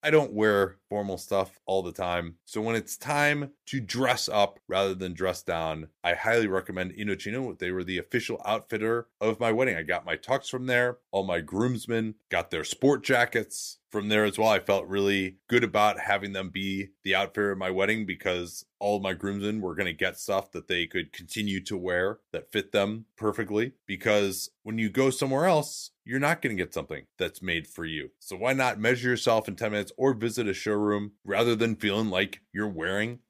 I don't wear formal stuff all the time. So when it's time to dress up rather than dress down, I highly recommend Inochino. They were the official outfitter of my wedding. I got my tux from there. All my groomsmen got their sport jackets from there as well. I felt really good about having them be the outfitter of my wedding because all of my groomsmen were going to get stuff that they could continue to wear that fit them perfectly. Because when you go somewhere else, you're not going to get something that's made for you. So why not measure yourself in ten minutes or visit a showroom rather than feeling like you're wearing